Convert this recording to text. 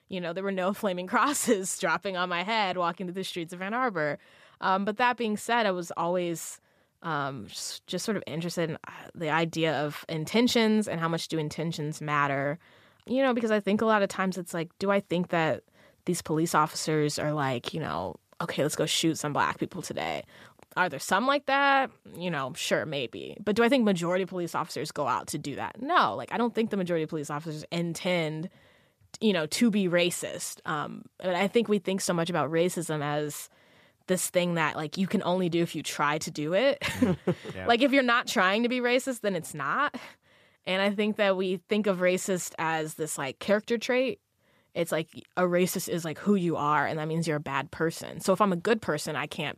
you know there were no flaming crosses dropping on my head walking through the streets of ann arbor um but that being said i was always um just, just sort of interested in the idea of intentions and how much do intentions matter you know because i think a lot of times it's like do i think that these police officers are like, you know, okay, let's go shoot some black people today. Are there some like that? You know, sure, maybe. But do I think majority police officers go out to do that? No, like I don't think the majority of police officers intend, you know, to be racist. Um, but I think we think so much about racism as this thing that like you can only do if you try to do it. mm-hmm. yep. Like if you're not trying to be racist, then it's not. And I think that we think of racist as this like character trait. It's like a racist is like who you are and that means you're a bad person. So if I'm a good person, I can't